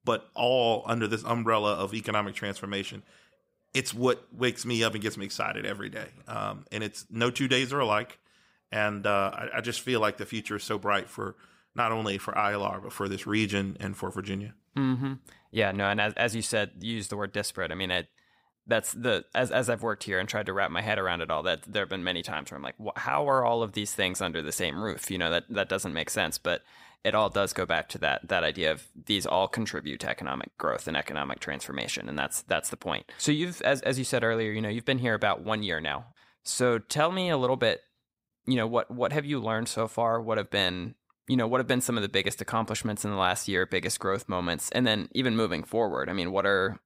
but all under this umbrella of economic transformation it's what wakes me up and gets me excited every day um, and it's no two days are alike and uh, I, I just feel like the future is so bright for not only for ilr but for this region and for virginia mm-hmm. yeah no and as, as you said you use the word disparate i mean I, that's the as, as i've worked here and tried to wrap my head around it all that there have been many times where i'm like how are all of these things under the same roof you know that, that doesn't make sense but it all does go back to that that idea of these all contribute to economic growth and economic transformation. And that's that's the point. So you've as, as you said earlier, you know, you've been here about one year now. So tell me a little bit, you know, what what have you learned so far? What have been you know, what have been some of the biggest accomplishments in the last year, biggest growth moments, and then even moving forward, I mean, what are